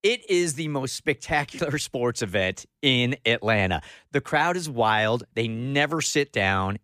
it is the most spectacular sports event in Atlanta. The crowd is wild. They never sit down.